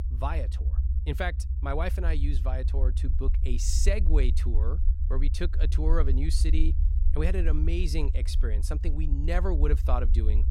Viator. In fact, my wife and I used Viator to book a Segway tour where we took a tour of a new city. And we had an amazing experience, something we never would have thought of doing